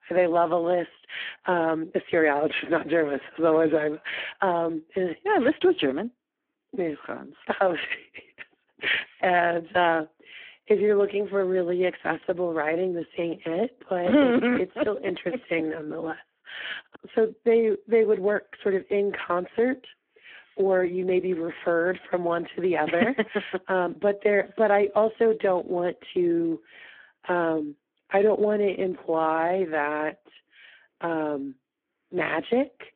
they love a list, um a seriologist not German, so that's what I'm about. Um, yeah. Yeah, list was German. Yes. Um, and uh if you're looking for really accessible writing, this ain't it. But it's, it's still interesting, nonetheless. So they they would work sort of in concert, or you may be referred from one to the other. um, but they're, but I also don't want to. Um, I don't want to imply that um, magic,